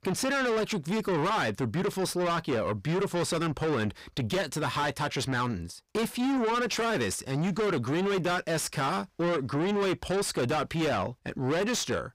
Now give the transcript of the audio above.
consider an electric vehicle ride through beautiful Slovakia or beautiful southern Poland to get to the High Tatras mountains. If you want to try this, and you go to greenway.sk or greenwaypolska.pl and register,